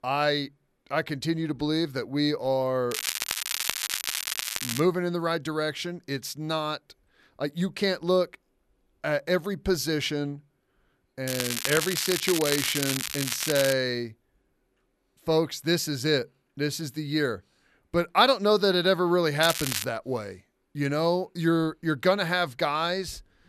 I, I continue to believe that we are moving in the right direction. It's not like you can't look at every position and every situation and say, folks, this is it. This is the year. But I don't know that it ever really happens that way. You know, you're, you're going to have guys.